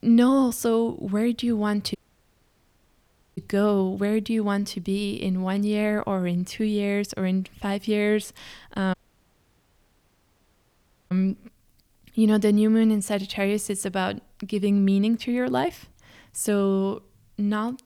no so where do you want to go where do you want to be in one year or in two years or in five years um, you know the new moon in sagittarius is about giving meaning to your life so not